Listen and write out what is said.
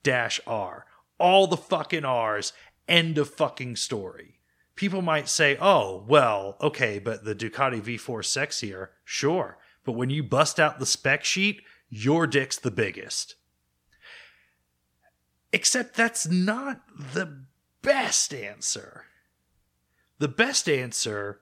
R. All the fucking R's. End of fucking story people might say oh well okay but the ducati v4 is sexier sure but when you bust out the spec sheet your dick's the biggest except that's not the best answer the best answer